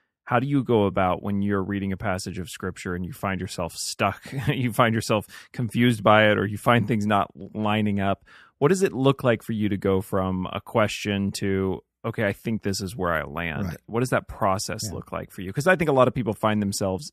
how do you go about when you're reading a passage of scripture and you find yourself stuck, you find yourself confused by it, or you find things not lining up. What does it look like for you to go from a question to? Okay, I think this is where I land. Right. What does that process yeah. look like for you? Because I think a lot of people find themselves